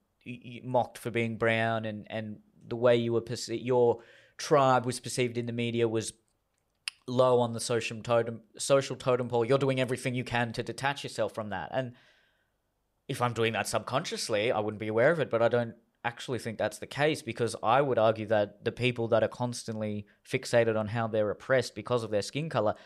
mocked for being brown and, and the way you were perceived your Tribe was perceived in the media was low on the social totem. Social totem pole. You're doing everything you can to detach yourself from that. And if I'm doing that subconsciously, I wouldn't be aware of it. But I don't actually think that's the case because I would argue that the people that are constantly fixated on how they're oppressed because of their skin color